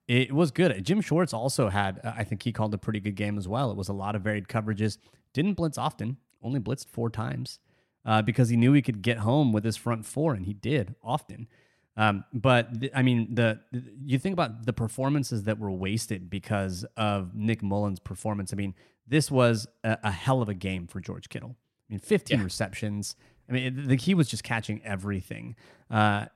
it was good. Jim Schwartz also had, I think he called a pretty good game as well. It was a lot of varied coverages. Didn't blitz often, only blitzed four times, uh, because he knew he could get home with his front four, and he did often. Um, but the, I mean, the, the you think about the performances that were wasted because of Nick Mullen's performance. I mean, this was a, a hell of a game for George Kittle. I mean, 15 yeah. receptions. I mean, it, the, he was just catching everything. Uh,